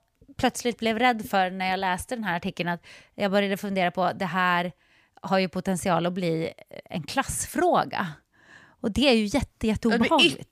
Plötsligt blev jag rädd för, när jag läste den här artikeln, att jag började fundera på att det här har ju potential att bli en klassfråga. Och det är ju jätteobehagligt. Ja,